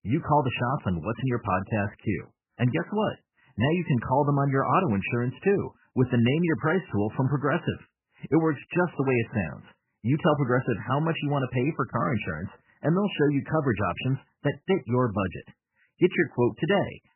you call the shots on what's in your podcast queue. And guess what? Now you can call them on your auto insurance too with the Name Your Price tool from Progressive. It works just the way it sounds. You tell Progressive how much you want to pay for car insurance, and they'll show you coverage options that fit your budget. Get your quote today